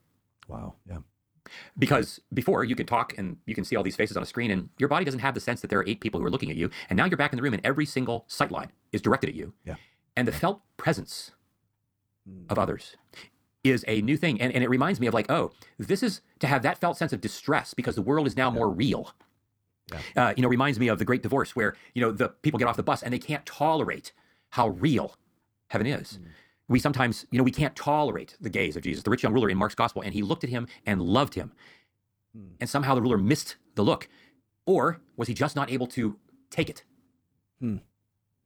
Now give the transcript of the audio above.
wow yeah because before you can talk and you can see all these faces on a screen and your body doesn't have the sense that there are eight people who are looking at you and now you're back in the room and every single sight line is directed at you yeah and the yeah. felt presence mm. of others is a new thing. And, and it reminds me of like, oh, this is to have that felt sense of distress because the world is now yeah. more real. Yeah. Uh, you know, reminds me of the great divorce where, you know, the people get off the bus and they can't tolerate how real heaven is. Mm-hmm. We sometimes, you know, we can't tolerate the gaze of Jesus, the rich young ruler in Mark's gospel, and he looked at him and loved him. And somehow the ruler missed the look, or was he just not able to take it? Hmm.